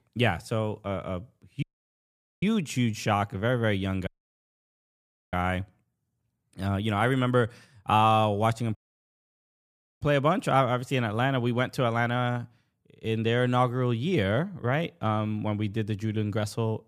Yeah. So uh, a huge, huge shock. A very, very young guy. Uh, you know, I remember uh, watching him play a bunch. Obviously, in Atlanta, we went to Atlanta. In their inaugural year, right um, when we did the Julian Gressel uh,